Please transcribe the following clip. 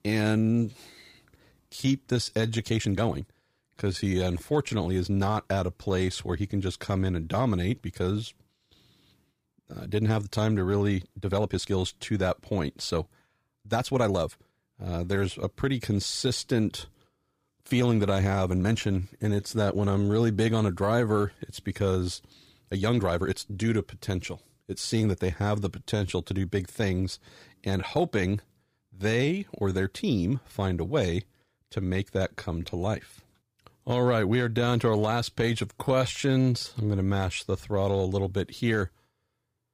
and keep this education going because he unfortunately is not at a place where he can just come in and dominate because uh, didn't have the time to really develop his skills to that point, so that's what I love. Uh, there's a pretty consistent feeling that I have and mention, and it's that when I'm really big on a driver, it's because a young driver. It's due to potential. It's seeing that they have the potential to do big things, and hoping they or their team find a way to make that come to life. All right, we are down to our last page of questions. I'm going to mash the throttle a little bit here.